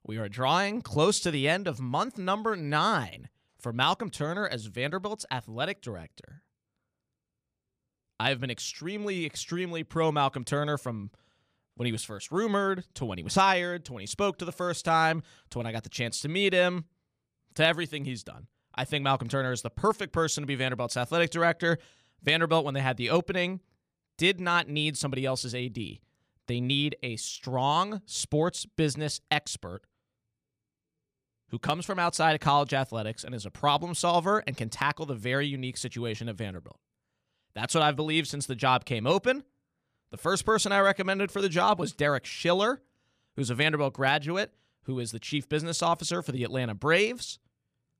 we are drawing close to the end of month number nine for Malcolm Turner as Vanderbilt's athletic director. I have been extremely, extremely pro Malcolm Turner from when he was first rumored to when he was hired to when he spoke to the first time to when I got the chance to meet him to everything he's done. I think Malcolm Turner is the perfect person to be Vanderbilt's athletic director. Vanderbilt, when they had the opening, did not need somebody else's ad. They need a strong sports business expert who comes from outside of college athletics and is a problem solver and can tackle the very unique situation at Vanderbilt. That's what I've believed since the job came open. The first person I recommended for the job was Derek Schiller, who's a Vanderbilt graduate who is the chief business officer for the Atlanta Braves.